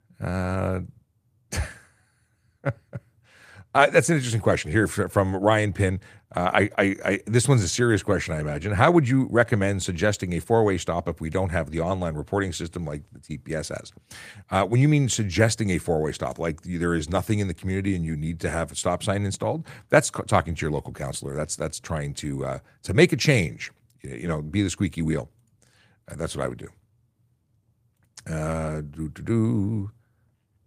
Uh, uh, that's an interesting question here from Ryan Pin. Uh, I, I, I, this one's a serious question, I imagine. How would you recommend suggesting a four-way stop if we don't have the online reporting system like the TPS has? Uh, when you mean suggesting a four-way stop, like there is nothing in the community and you need to have a stop sign installed, that's ca- talking to your local councillor. That's that's trying to uh, to make a change. You know, be the squeaky wheel. Uh, that's what I would do. Do do do.